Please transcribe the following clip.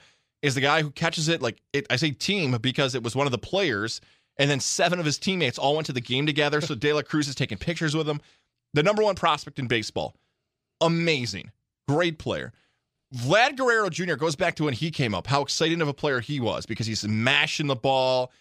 is the guy who catches it. Like, it, I say team because it was one of the players and then seven of his teammates all went to the game together so De La cruz is taking pictures with him the number one prospect in baseball amazing great player vlad guerrero jr goes back to when he came up how exciting of a player he was because he's mashing the ball